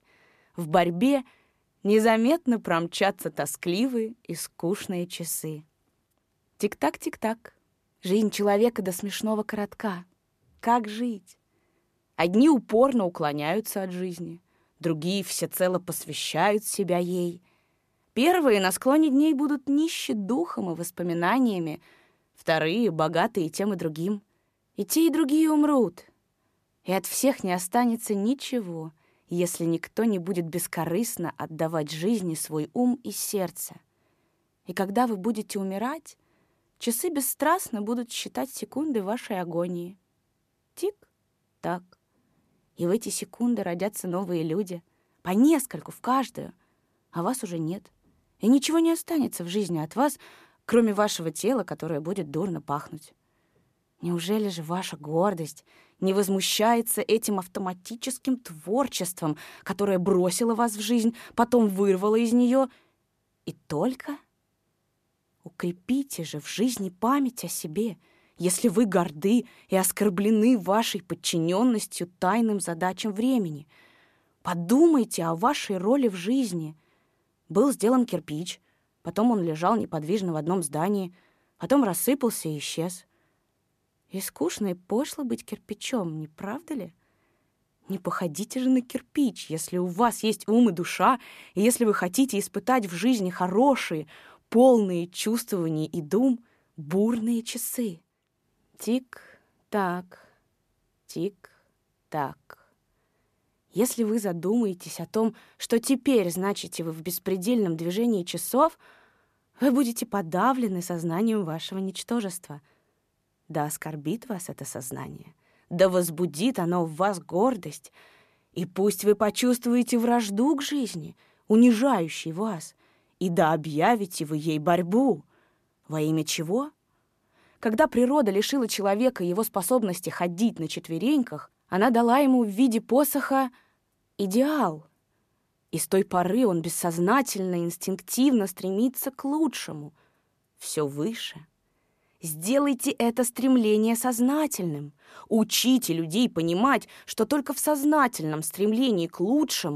В борьбе незаметно промчатся тоскливые и скучные часы. Тик-так, тик-так, жизнь человека до смешного коротка. Как жить? Одни упорно уклоняются от жизни, другие всецело посвящают себя ей. Первые на склоне дней будут нищи духом и воспоминаниями, вторые богатые тем и другим. И те, и другие умрут. И от всех не останется ничего, если никто не будет бескорыстно отдавать жизни свой ум и сердце. И когда вы будете умирать, часы бесстрастно будут считать секунды вашей агонии. Тик-так. И в эти секунды родятся новые люди. По нескольку, в каждую. А вас уже нет. И ничего не останется в жизни от вас, кроме вашего тела, которое будет дурно пахнуть. Неужели же ваша гордость не возмущается этим автоматическим творчеством, которое бросило вас в жизнь, потом вырвало из нее? И только укрепите же в жизни память о себе, если вы горды и оскорблены вашей подчиненностью тайным задачам времени. Подумайте о вашей роли в жизни. Был сделан кирпич — Потом он лежал неподвижно в одном здании. Потом рассыпался и исчез. И скучно, и пошло быть кирпичом, не правда ли? Не походите же на кирпич, если у вас есть ум и душа, и если вы хотите испытать в жизни хорошие, полные чувствования и дум, бурные часы. Тик-так, тик-так. Если вы задумаетесь о том, что теперь значите вы в беспредельном движении часов, вы будете подавлены сознанием вашего ничтожества. Да оскорбит вас это сознание, да возбудит оно в вас гордость, и пусть вы почувствуете вражду к жизни, унижающей вас, и да объявите вы ей борьбу. Во имя чего? Когда природа лишила человека его способности ходить на четвереньках, она дала ему в виде посоха идеал. И с той поры он бессознательно, инстинктивно стремится к лучшему, все выше. Сделайте это стремление сознательным. Учите людей понимать, что только в сознательном стремлении к